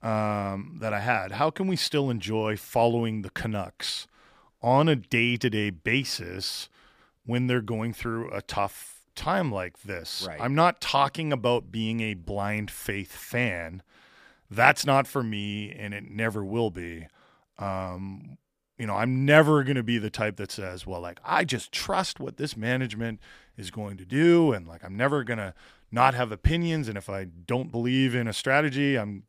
that I had. How can we still enjoy following the Canucks on a day-to-day basis when they're going through a tough? time like this right i'm not talking about being a blind faith fan that's not for me and it never will be um you know i'm never gonna be the type that says well like i just trust what this management is going to do and like i'm never gonna not have opinions and if i don't believe in a strategy i'm